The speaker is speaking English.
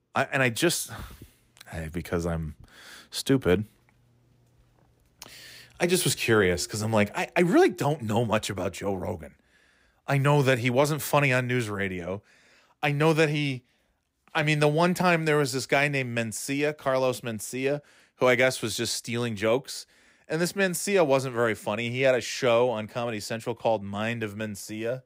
I, and I just, I, because I'm stupid, I just was curious because I'm like, I, I really don't know much about Joe Rogan. I know that he wasn't funny on news radio. I know that he, I mean, the one time there was this guy named Mencia, Carlos Mencia, who I guess was just stealing jokes. And this Mencia wasn't very funny. He had a show on Comedy Central called Mind of Mencia.